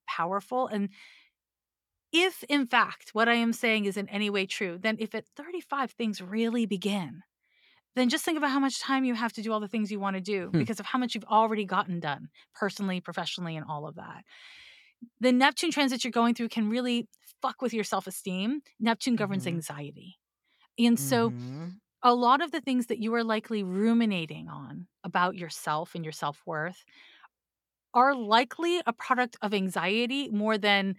powerful and if in fact what I am saying is in any way true, then if at 35 things really begin. Then just think about how much time you have to do all the things you want to do hmm. because of how much you've already gotten done personally, professionally, and all of that. The Neptune transit you're going through can really fuck with your self esteem. Neptune governs mm-hmm. anxiety. And mm-hmm. so a lot of the things that you are likely ruminating on about yourself and your self worth are likely a product of anxiety more than